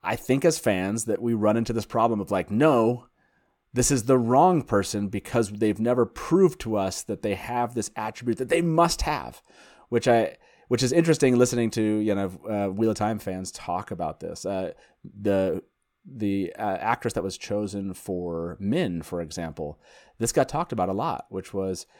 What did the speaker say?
I think as fans that we run into this problem of like no this is the wrong person because they've never proved to us that they have this attribute that they must have which I which is interesting listening to you know uh, Wheel of Time fans talk about this uh, the the uh, actress that was chosen for Min for example this got talked about a lot which was